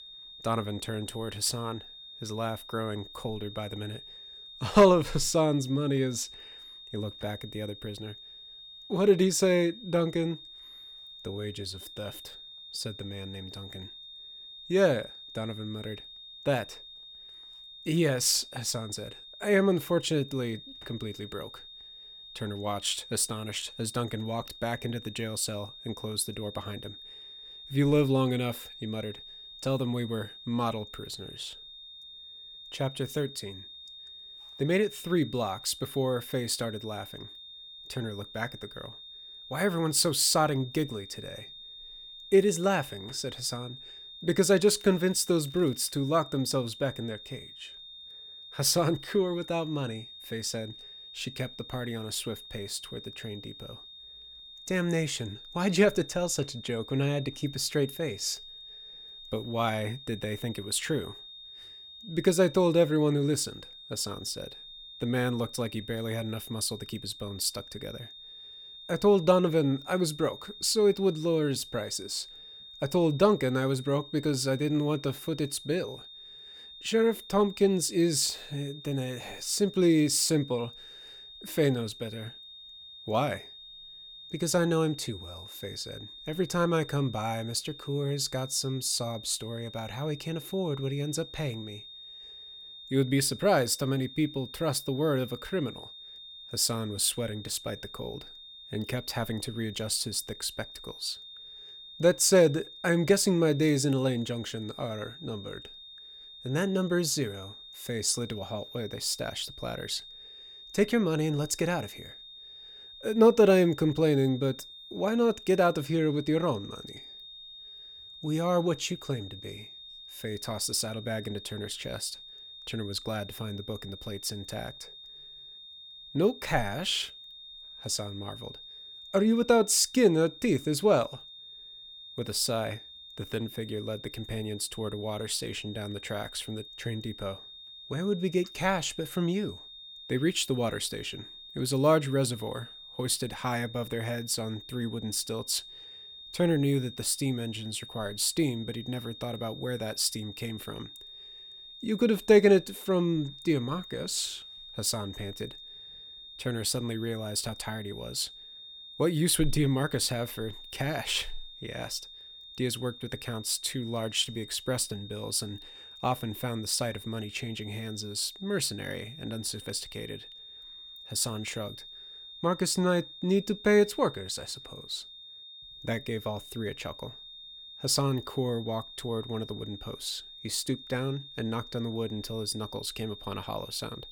Donovan turned toward Hassan, his laugh growing colder by the minute. All of Hassan's money is. He looked back at the other prisoner. What did he say, Duncan? The wages of theft, said the man named Duncan. Yeah, Donovan muttered. That. Yes, Hassan said. I am unfortunately completely broke. Turner watched, astonished, as Duncan walked back into the jail cell and closed the door behind him. If you live long enough, he muttered, tell them we were model prisoners. CHAPTER thirteen. They made it three blocks before Fay started laughing. Turner looked back at the girl. Why everyone's so sodding and giggly today? It is laughing, said Hassan. Because I just convinced those brutes to lock themselves back in their cage. Hassan Kur cool without money, Fay said she kept the party on a swift pace toward the train depot damnation why'd you have to tell such a joke when i had to keep a straight face but why did they think it was true. because i told everyone who listened hassan said the man looked like he barely had enough muscle to keep his bones stuck together i told donovan i was broke so it would lower his prices i told duncan i was broke because i didn't want to foot its bill sheriff tompkins is then uh, a simply simple. Fay knows better. Why? Because I know him too well, Fay said. Every time I come by, Mr Coor has got some sob story about how he can't afford what he ends up paying me. You would be surprised how many people trust the word of a criminal. Hassan was sweating despite the cold, and kept having to readjust his thick spectacles. That said, I am guessing my days in Elaine Junction are numbered. And that number is zero, Fay slid to a halt where they stashed the platters. Take your money, and let's get out of here. Not that I am complaining, but why not get out of here with your own money? We are what you claim to be. Fay tossed the saddlebag into Turner's chest. Turner was glad to find the book and the plates intact. No cash, Hassan marveled. Are you without skin or teeth as well? With a sigh, the thin figure led the companions toward a water station down the tracks from the train depot. Where would we get cash but from you? They reached the water station. It was a large reservoir, hoisted high above their heads on three wooden stilts. Turner knew that the steam engines required steam, but he'd never thought about where that steam came from. You could have taken it from Diamarcus, Hassan panted. Turner suddenly realized how tired he was. What use would Diamarcus have for cash? he asked. Diaz worked with accounts too large to be expressed in bills, and Often found the sight of money changing hands as mercenary and unsophisticated. Hassan shrugged. Marcus and I need to pay its workers, I suppose. That gave all three a chuckle. Hassan Kor walked toward one of the wooden posts. He stooped down and knocked on the wood until his knuckles came upon a hollow sound.